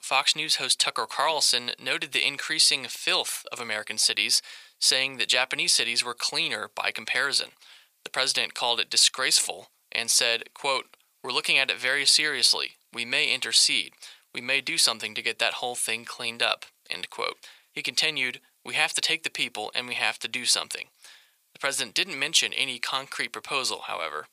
fox news host tucker carlson noted the increasing filth of american cities saying that japanese cities were cleaner by comparison the president called it disgraceful and said quote we're looking at it very seriously we may intercede we may do something to get that whole thing cleaned up End quote he continued we have to take the people and we have to do something the president didn't mention any concrete proposal however.